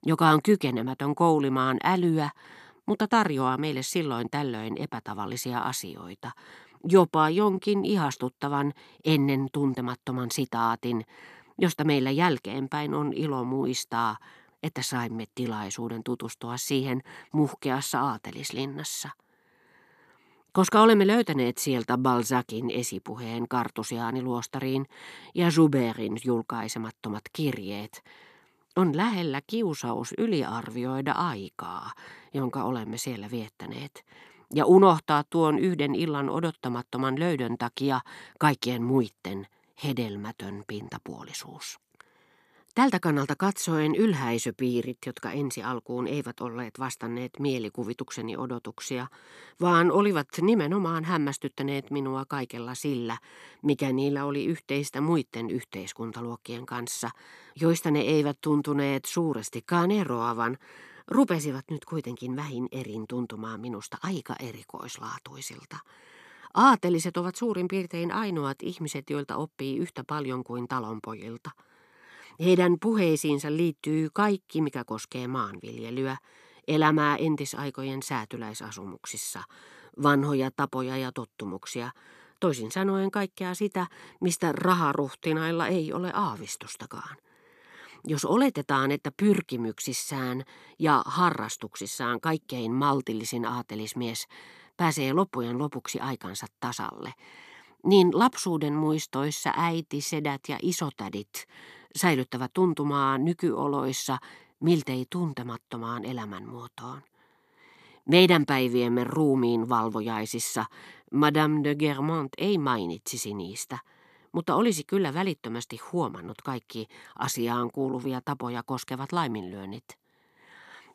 joka on kykenemätön koulimaan älyä, mutta tarjoaa meille silloin tällöin epätavallisia asioita, jopa jonkin ihastuttavan ennen tuntemattoman sitaatin, josta meillä jälkeenpäin on ilo muistaa, että saimme tilaisuuden tutustua siihen muhkeassa aatelislinnassa. Koska olemme löytäneet sieltä Balzakin esipuheen kartusiaaniluostariin ja Zuberin julkaisemattomat kirjeet, on lähellä kiusaus yliarvioida aikaa, jonka olemme siellä viettäneet, ja unohtaa tuon yhden illan odottamattoman löydön takia kaikkien muiden hedelmätön pintapuolisuus. Tältä kannalta katsoen ylhäisöpiirit, jotka ensi alkuun eivät olleet vastanneet mielikuvitukseni odotuksia, vaan olivat nimenomaan hämmästyttäneet minua kaikella sillä, mikä niillä oli yhteistä muiden yhteiskuntaluokkien kanssa, joista ne eivät tuntuneet suurestikaan eroavan, rupesivat nyt kuitenkin vähin erin tuntumaan minusta aika erikoislaatuisilta. Aateliset ovat suurin piirtein ainoat ihmiset, joilta oppii yhtä paljon kuin talonpojilta. Heidän puheisiinsa liittyy kaikki, mikä koskee maanviljelyä, elämää entisaikojen säätyläisasumuksissa, vanhoja tapoja ja tottumuksia. Toisin sanoen kaikkea sitä, mistä raharuhtinailla ei ole aavistustakaan. Jos oletetaan, että pyrkimyksissään ja harrastuksissaan kaikkein maltillisin aatelismies pääsee loppujen lopuksi aikansa tasalle, niin lapsuuden muistoissa äiti, sedät ja isotädit säilyttävät tuntumaan nykyoloissa miltei tuntemattomaan elämänmuotoon. Meidän päiviemme ruumiin valvojaisissa Madame de Germont ei mainitsisi niistä, mutta olisi kyllä välittömästi huomannut kaikki asiaan kuuluvia tapoja koskevat laiminlyönnit.